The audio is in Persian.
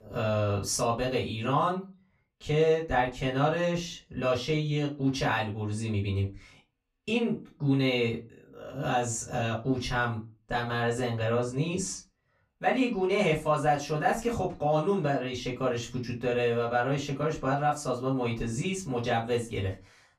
سابق ایران که در کنارش لاشه یه قوچ البرزی میبینیم این گونه از قوچ هم در معرض انقراض نیست ولی گونه حفاظت شده است که خب قانون برای شکارش وجود داره و برای شکارش باید رفت سازمان محیط زیست مجوز گرفت